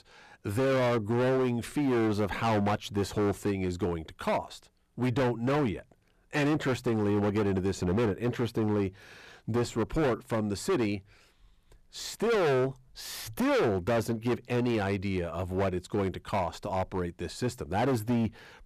there are growing fears of how much this whole thing is going to cost. we don't know yet. And interestingly, and we'll get into this in a minute. Interestingly, this report from the city still still doesn't give any idea of what it's going to cost to operate this system. That is the